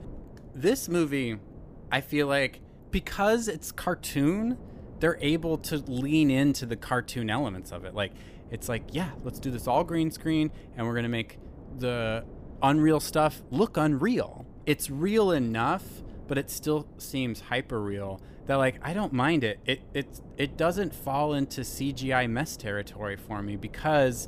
this movie i feel like because it's cartoon they're able to lean into the cartoon elements of it like it's like yeah let's do this all green screen and we're going to make the unreal stuff look unreal it's real enough but it still seems hyper real that like i don't mind it it it, it doesn't fall into cgi mess territory for me because